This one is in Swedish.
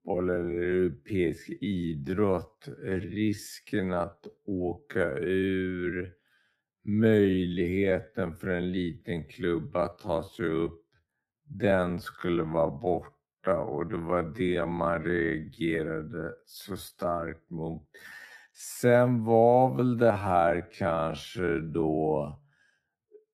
eller europeisk idrott. Risken att åka ur, möjligheten för en liten klubb att ta sig upp, den skulle vara borta och det var det man reagerade så starkt mot. Sen var väl det här kanske då